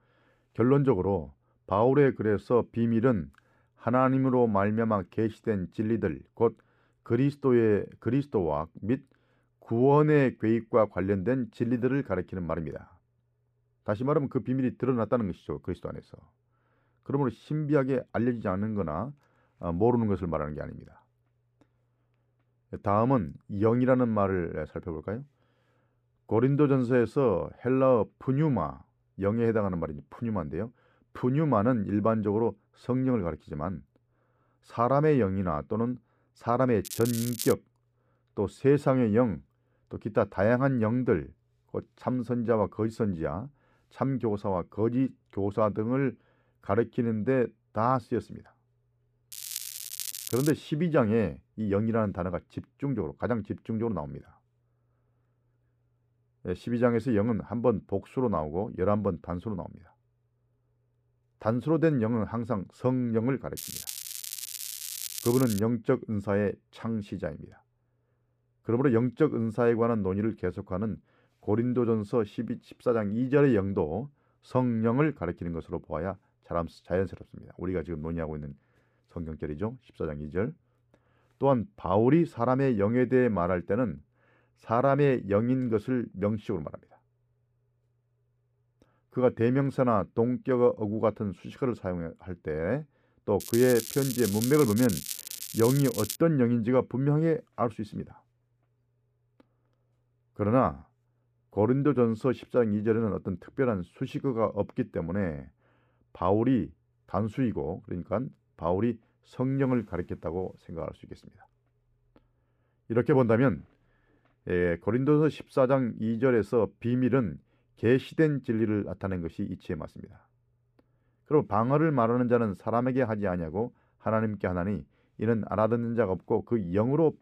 결론적으로 바울의 글에서 비밀은 하나님으로 말며아계시된 진리들, 곧 그리스도의 그리스도와 및 구원의 괴입과 관련된 진리들을 가르치는 말입니다. 다시 말하면 그 비밀이 드러났다는 것이죠. 그리스도 안에서. 그러므로 신비하게 알려지지 않은 거나 모르는 것을 말하는 게 아닙니다. 다음은 영이라는 말을 살펴볼까요? 고린도 전서에서 헬라어 푸뉴마, 영에 해당하는 말이 푸뉴마인데요. 푸뉴마는 일반적으로 성령을 가리키지만 사람의 영이나 또는 사람의 전인격, 또 세상의 영, 또 기타 다양한 영들, 곧 참선자와 거짓선지야, 참교사와 거짓교사 등을 가르키는데다 쓰였습니다. 그런데 12장에 이 영이라는 단어가 집중적으로 가장 집중적으로 나옵니다. 12장에서 영은 한번 복수로 나오고 11번 단수로 나옵니다. 단수로 된 영은 항상 성령을 가리킵니다. 그분은 영적 은사의 창시자입니다. 그러므로 영적 은사에 관한 논의를 계속하는 고린도전서 12, 14장 2절의 영도 성령을 가리키는 것으로 보아야 자연스럽습니다. 우리가 지금 논의하고 있는 성경결이죠. 14장 2절. 또한 바울이 사람의 영에 대해 말할 때는 사람의 영인 것을 명시적으로 말합니다. 그가 대명사나 동격어 어구같은 수식어를 사용할 때또 그의 편지의 문맥을 보면 영이 어떤 영인지가 분명히 알수 있습니다. 그러나 고린도전서 14장 2절에는 어떤 특별한 수식어가 없기 때문에 바울이 단수이고, 그러니까 바울이 성령을 가르켰다고 생각할 수 있겠습니다. 이렇게 본다면, 예, 고린도전서 14장 2절에서 비밀은 개시된 진리를 나타낸 것이 이치에 맞습니다. 그리고 방어를 말하는 자는 사람에게 하지 아니하고 하나님께 하나니, 이는 알아듣는 자가 없고, 그영으로